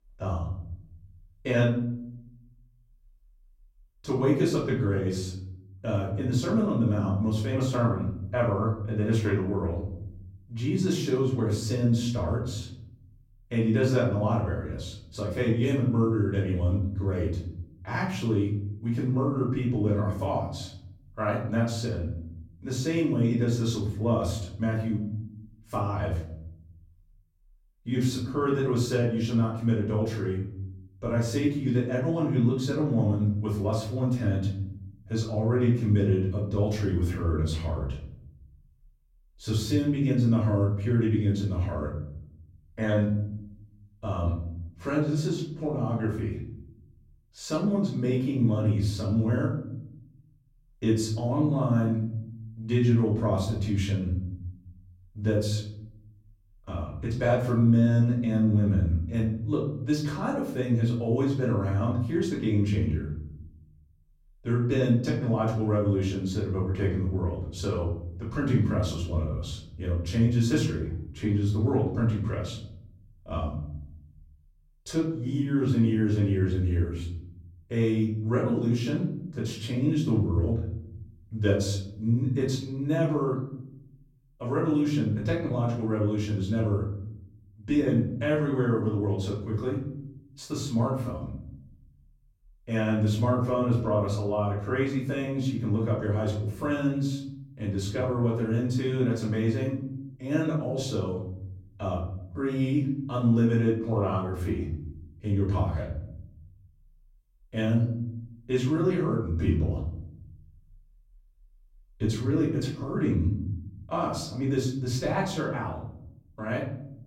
Uh. And to wake us up to grace, uh, in the Sermon on the Mount, the most famous sermon ever in the history of the world, Jesus shows where sin starts. And he does that in a lot of areas. It's like, hey, you haven't murdered anyone. Great. Actually, we can murder people in our thoughts, right? And that's sin. In the same way, he does this with lust, Matthew 5. You've heard that it was said, You shall not commit adultery. But I say to you that everyone who looks at a woman with lustful intent has already committed adultery with her in his heart. So sin begins in the heart, purity begins in the heart. And, um, friends, this is pornography. Someone's making money somewhere. It's online digital prostitution that's. Uh, it's bad for men and women and look this kind of thing has always been around here's the game changer there have been technological revolutions that have overtaken the world so the printing press was one of those you know changes history changes the world printing press um, took years and years and years and years a revolution that's changed the world that's it's never a revolution, a technological revolution has never been everywhere over the world so quickly. It's the smartphone. And the smartphone has brought us a lot of crazy things. You can look up your high school friends and discover what they're into, and that's amazing. And also, free, uh, unlimited pornography in your pocket. And it's really hurting people. It's really, it's hurting us i mean this the stats are out right